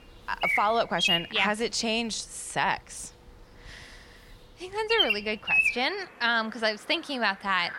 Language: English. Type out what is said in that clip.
a follow-up question yeah. has it changed sex i think that's a really good question because um, i was thinking about that